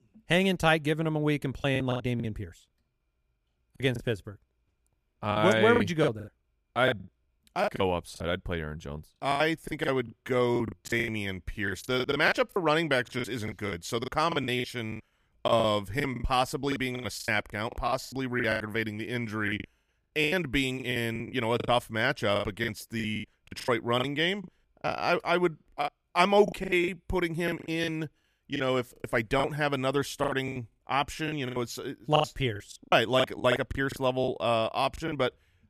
hanging tight, giving him a week and playing like damian pierce against pittsburgh? I, where, where would you go there? i'd go I, upside. i'd play aaron jones. i think i would go damian pierce. the The matchup for running backs just isn't good. so the combination of him possibly being on a snap count, possibly re-aggravating the injury, and being in, you know, a tough matchup against the detroit running game, uh, I, I would, I, i'm okay putting him in. You know, if, if I don't have another starting option, you know, it's, it's like Pierce. Right, like like a Pierce level uh option, but